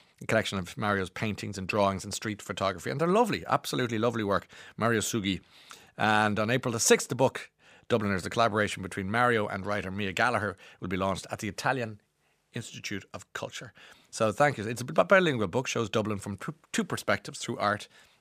a collection of Mario's paintings and drawings and street photography, and they're lovely, absolutely lovely work, Mario Sugi. And on April the sixth, the book "Dubliners," the collaboration between Mario and writer Mia Gallagher, will be launched at the Italian. Institute of Culture. So thank you. It's a bilingual book, shows Dublin from t- two perspectives, through art